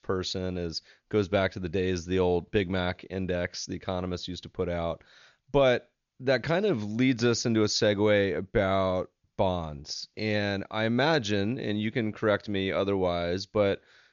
person is goes back to the days the old Big Mac index the economists used to put out. But that kind of leads us into a segue about bonds. And I imagine, and you can correct me otherwise, but